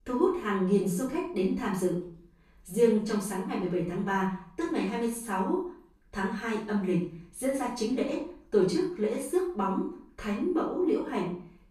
thu hút hàng nghìn du khách đến tham dự. Riêng trong sáng ngày 17 tháng 3, tức ngày 26 tháng 2 âm lịch, diễn ra chính lễ, tổ chức lễ rước bóng, thánh mẫu liễu hạnh,